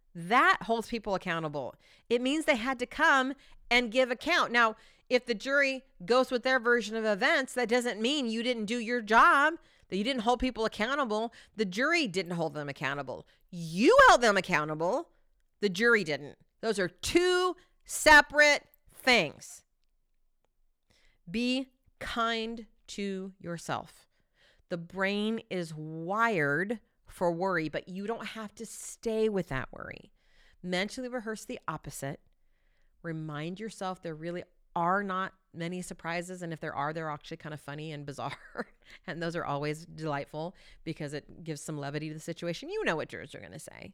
That holds people accountable. It means they had to come and give account. Now, if the jury goes with their version of events, that doesn't mean you didn't do your job, that you didn't hold people accountable. The jury didn't hold them accountable. You held them accountable. The jury didn't. Those are two separate things. Be kind to yourself. The brain is wired for worry but you don't have to stay with that worry mentally rehearse the opposite remind yourself there really are not many surprises and if there are they're actually kind of funny and bizarre and those are always delightful because it gives some levity to the situation you know what jurors are going to say